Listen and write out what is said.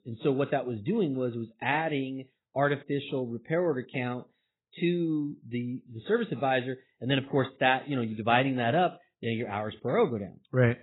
And so what that was doing was it was adding artificial repair order count to the the service advisor. And then, of course, that, you know, you're dividing that up, then your hours per O go down. Right.